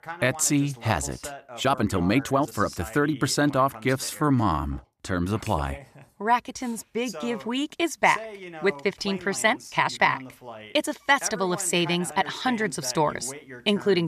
Etsy has it. Shop until May 12th for up to 30% off gifts for mom. Terms apply. Rakuten's Big Give Week is back. With 15% cash back. It's a festival of savings at hundreds of stores, including